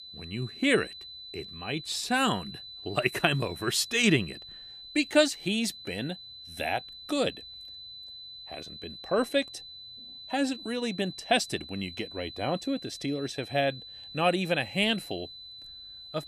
when you hear it, it might sound like I'm overstating it because he's been that good. Hasn't been perfect, hasn't really been tested when you get right down to it. The Steelers have had not even a handful of